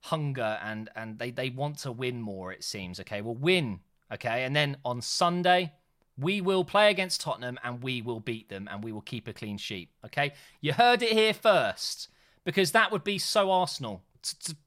hunger and, and they, they want to win more it seems okay we'll win okay and then on sunday we will play against tottenham and we will beat them and we will keep a clean sheet okay you heard it here first because that would be so arsenal